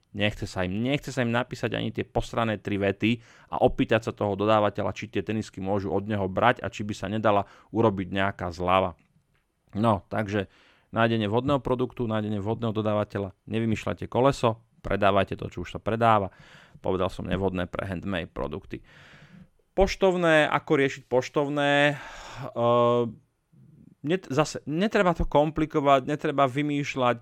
Nechce sa im, nechce sa im napísať ani tie postrané tri vety a opýtať sa toho dodávateľa, či tie tenisky môžu od neho brať a či by sa nedala urobiť nejaká zlava. No, takže nájdenie vodného produktu, nájdenie vodného dodávateľa, nevymýšľate koleso, predávajte to, čo už sa predáva. Povedal som nevhodné pre handmade produkty. Poštovné, ako riešiť poštovné, uh, net, zase netreba to komplikovať, netreba vymýšľať